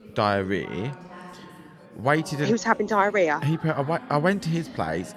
diarrhoea. Waited. He was having diarrhoea. He. I went to his place.